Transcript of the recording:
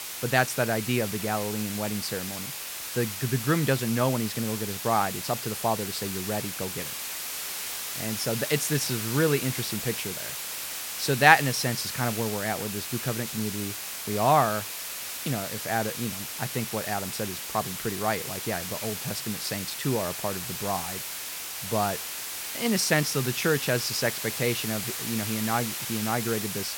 but that's that idea of the Galilean wedding ceremony. the The groom doesn't know when he's going to go get his bride. It's up to the Father to say, "You're ready, go get her." And so th- it's this is really interesting picture there. So that, in a sense, is kind of where we're at. Where this new covenant community we are, you know, if Adam, you know, I think what Adam said is probably pretty right. Like, yeah, the Old Testament saints too are a part of the bride, but in a sense though the church has this expectation of you know he inaugur- he inaugurated this